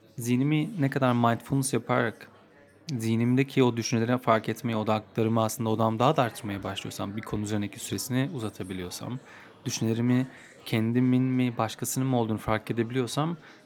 zihnimi ne kadar mindfulness yaparak Zihnimdeki o düşüncelere fark etmeye odaklarımı aslında odam daha da artırmaya başlıyorsam bir konu üzerindeki süresini uzatabiliyorsam Düşüncelerimi kendimin mi başkasının mı olduğunu fark edebiliyorsam